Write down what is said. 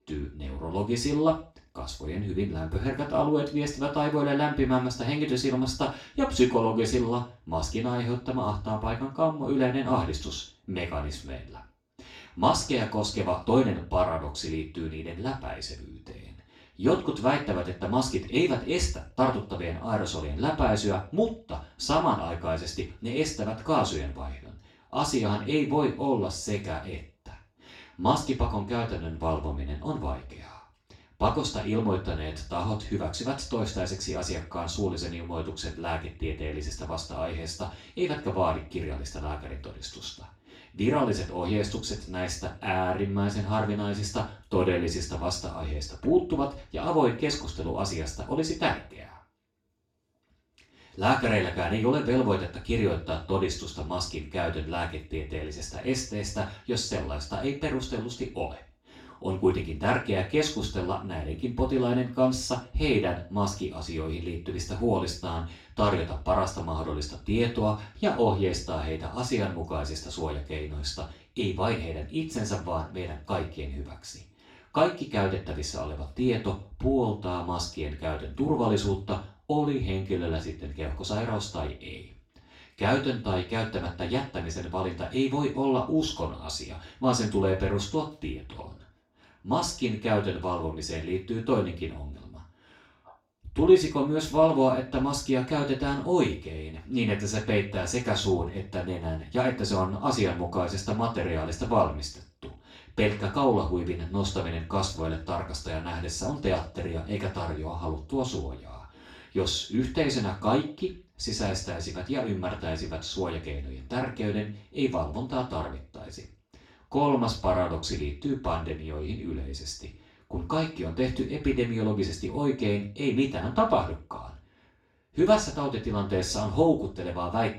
neurologisilla. Kasvojen hyvin lämpöherkät alueet viestivät aivoille lämpimämmästä hengitysilmasta ja psykologisilla maskin aiheuttama ahtaa paikan kammo yleinen ahdistusmekanismeilla. Maskeja koskeva toinen paradoksi liittyy niiden läpäisevyyteen. Jotkut väittävät, että maskit eivät estä tartuttavien aerosolien läpäisyä, mutta samanaikaisesti ne estävät kaasujen vaihdon. Asiahan ei voi olla sekä että. Maskipakon käytännön valvominen on vaikeaa. Pakosta ilmoittaneet tahot hyväksyvät toistaiseksi asiakkaan suullisen ilmoituksen lääketieteellisestä vastaaiheesta eivätkä vaadi kirjallista todistusta. Viralliset ohjeistukset näistä äärimmäisen harvinaisista todellisista vastaaiheista puuttuvat ja avoin keskustelu asiasta olisi tärkeää. Lääkäreilläkään ei ole velvoitetta kirjoittaa todistusta maskin käytön lääketieteellisestä esteestä, jos sellaista ei perustellusti ole. On kuitenkin tärkeää keskustella näidenkin potilaiden kanssa heidän maskiasioihin liittyvistä huolistaan, tarjota parasta mahdollista tietoa ja ohjeistaa heitä asianmukaisista suojakeinoista, ei vain heidän itsensä, vaan meidän kaikkien hyväksi. Kaikki käytettävissä oleva tieto puoltaa maskien käytön turvallisuutta, oli henkilöllä sitten keuhkosairaus tai ei. Käytön tai käyttämättä jättämisen valinta ei voi olla uskon asia, vaan sen tulee perustua tietoon. Maskin käytön valvomiseen liittyy toinenkin ongelma. Tulisiko myös valvoa, että maskia käytetään oikein, niin että se peittää sekä suun että nenän, ja että se on asianmukaisesta materiaalista valmistettu? Pelkkä kaulahuivin nostaminen kasvoille tarkastajan nähdessä on teatteria, eikä tarjoa haluttua suojaa. Jos yhteisönä kaikki sisäistäisivät ja ymmärtäisivät suojakeinojen tärkeyden, ei valvontaa tarvittaisi. Kolmas paradoksi liittyy pandemioihin yleisesti. Kun kaikki on tehty epidemiologisesti oikein, ei mitään tapahdukaan. Hyvässä tautitilanteessa on houkuttelevaa